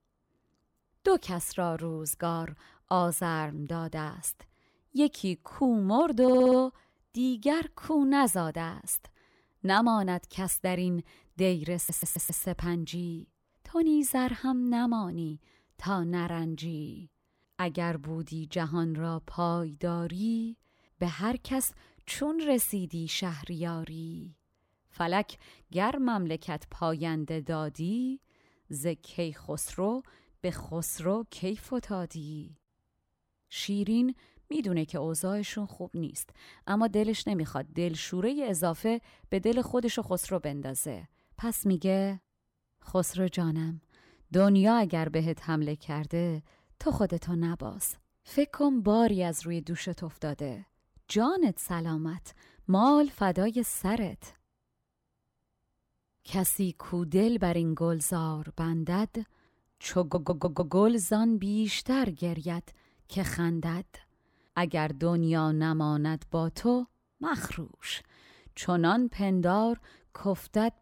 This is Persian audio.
دو کس را روزگار آزرم داده است یکی کو مرد و دیگر کو نزاده است نماند کس در این دیر سپنجی تو نیزر هم نمانی تا نرنجی اگر بودی جهان را پایداری به هر کس چون رسیدی شهریاری فلک گر مملکت پاینده دادی ز خسرو به خسرو کی فتادی شیرین میدونه که اوضاعشون خوب نیست اما دلش نمیخواد دل شوره اضافه به دل خودش و خسرو بندازه پس میگه خسرو جانم دنیا اگر بهت حمله کرده تو خودتو نباز فکر باری از روی دوشت افتاده جانت سلامت مال فدای سرت کسی کودل بر این گلزار بندد چو گلزان بیشتر گرید که خندد اگر دنیا نماند با تو مخروش چنان پندار کفتت